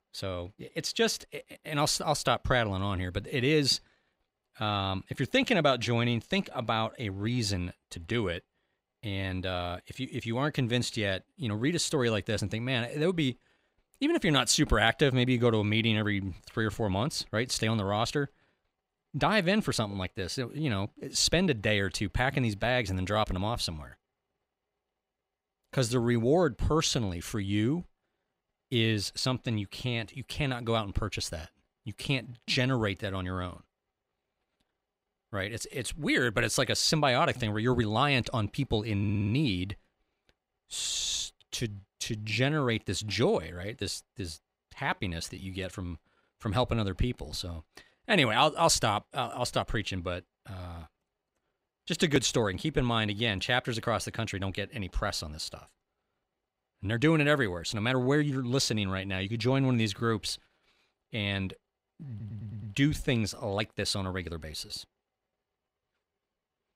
so it's just and i'll i'll stop prattling on here but it is um if you're thinking about joining think about a reason to do it and uh if you if you aren't convinced yet you know read a story like this and think man that would be even if you're not super active, maybe you go to a meeting every three or four months, right? Stay on the roster. Dive in for something like this. You know, spend a day or two packing these bags and then dropping them off somewhere. Cause the reward personally for you is something you can't you cannot go out and purchase that. You can't generate that on your own. Right? It's it's weird, but it's like a symbiotic thing where you're reliant on people in need to to generate this joy, right? This this happiness that you get from from helping other people. So anyway, I'll, I'll stop I'll, I'll stop preaching, but uh, just a good story and keep in mind again, chapters across the country don't get any press on this stuff. And they're doing it everywhere, so no matter where you're listening right now, you could join one of these groups and do things like this on a regular basis.